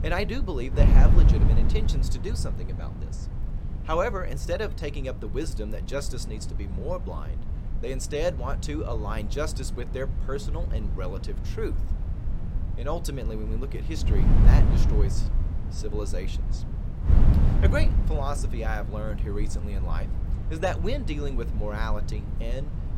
and I do believe they have legitimate intentions to do something about this. However, instead of taking up the wisdom that justice needs to be more blind, they instead want to align justice with their personal and relative truth. And ultimately, when we look at history, that destroys civilizations. A great philosophy I have learned here recently in life is that when dealing with morality and